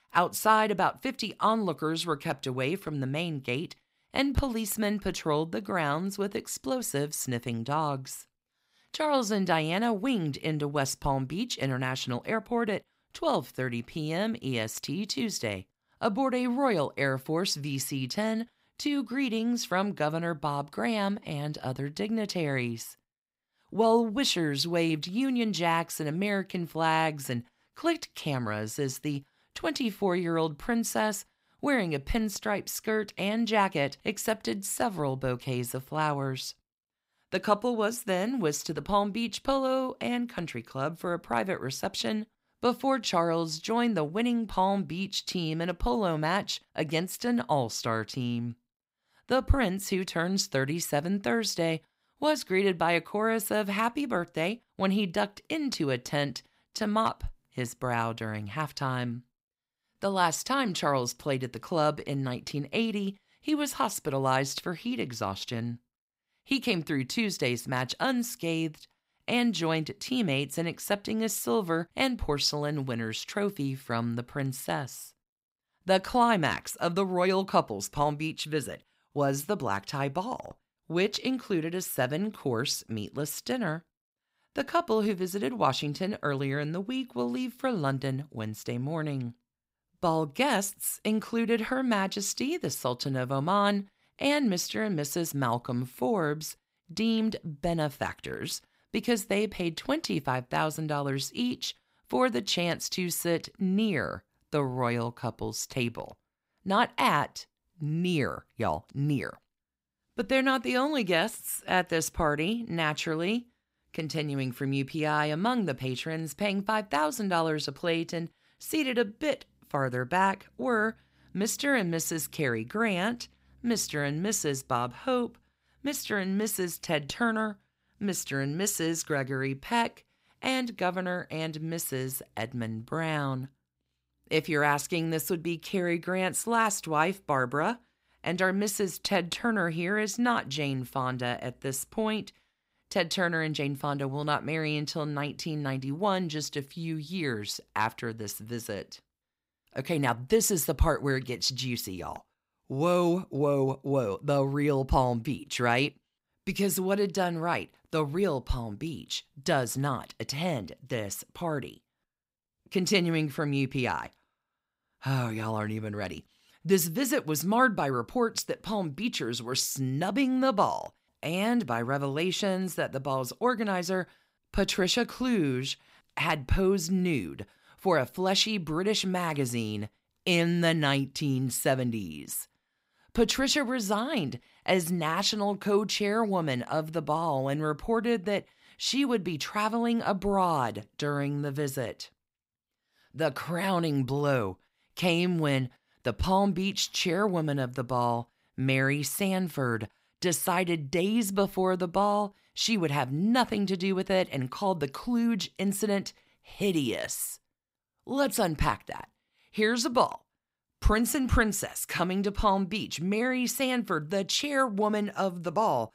Outside, about 50 onlookers were kept away from the main gate, and policemen patrolled the grounds with explosive sniffing dogs. Charles and Diana winged into West Palm Beach International Airport at 12:30 p.m. EST Tuesday aboard a Royal Air Force VC10 to greetings from Governor Bob Graham and other dignitaries. Well-wishers waved Union Jacks and American flags and clicked cameras as the 24-year-old princess, wearing a pinstripe skirt and jacket, accepted several bouquets of flowers. The couple was then whisked to the Palm Beach Polo and Country Club for a private reception before Charles joined the winning Palm Beach team in a polo match against an all star team. The prince, who turns 37 Thursday, was greeted by a chorus of happy birthday when he ducked into a tent to mop his brow during halftime. The last time Charles played at the club in 1980, he was hospitalized for heat exhaustion. He came through Tuesday's match unscathed and joined teammates in accepting a silver and porcelain winner's trophy from the princess. The climax of the royal couple's Palm Beach visit was the Black Tie Ball, which included a seven course meatless dinner. The couple who visited Washington earlier in the week will leave for London Wednesday morning. Ball guests included Her Majesty the Sultan of Oman. And Mr. and Mrs. Malcolm Forbes, deemed benefactors, because they paid $25,000 each for the chance to sit near the royal couple's table. Not at, near, y'all, near. But they're not the only guests at this party, naturally. Continuing from UPI, among the patrons paying $5,000 a plate and seated a bit farther back were Mr. and Mrs. Cary Grant. Mr. and Mrs. Bob Hope, Mr. and Mrs. Ted Turner, Mr. and Mrs. Gregory Peck, and Governor and Mrs. Edmund Brown. If you're asking, this would be Cary Grant's last wife, Barbara, and our Mrs. Ted Turner here is not Jane Fonda at this point. Ted Turner and Jane Fonda will not marry until 1991, just a few years after this visit. Okay, now this is the part where it gets juicy, y'all. Whoa, whoa, whoa! The real Palm Beach, right? Because what it done right, the real Palm Beach does not attend this party. Continuing from UPI, oh y'all aren't even ready. This visit was marred by reports that Palm Beachers were snubbing the ball, and by revelations that the ball's organizer, Patricia Cluge, had posed nude for a fleshy British magazine in the 1970s. Patricia resigned as national co chairwoman of the ball and reported that she would be traveling abroad during the visit. The crowning blow came when the Palm Beach chairwoman of the ball, Mary Sanford, decided days before the ball she would have nothing to do with it and called the Kluge incident hideous. Let's unpack that. Here's a ball. Prince and Princess coming to Palm Beach. Mary Sanford, the chairwoman of the ball,